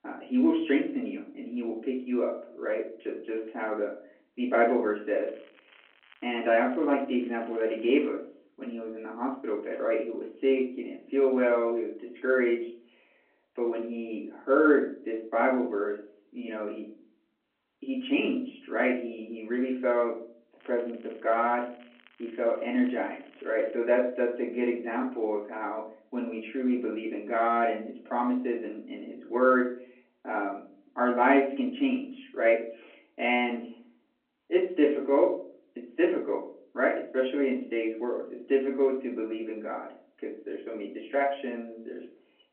uh, He will strengthen you and He will pick you up, right? J- just how the, the Bible verse says. And I also like the example that He gave us when He was in the hospital bed, right? He was sick, He didn't feel well, He was discouraged. But when he heard this Bible verse, you know he he changed, right he he really felt the presence of God, he felt energized, right so that's that's a good example of how when we truly believe in God and his promises and in his word, um, our lives can change, right and it's difficult it's difficult, right especially in today's world. it's difficult to believe in God because there's so many distractions there's